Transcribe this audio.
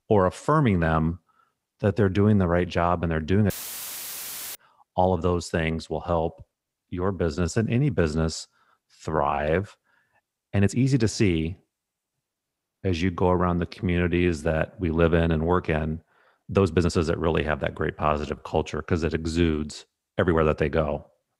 or affirming them. That they're doing the right job and they're doing all of those things will help your business and any business thrive. And it's easy to see as you go around the communities that we live in and work in those businesses that really have that great positive culture because it exudes everywhere that they go.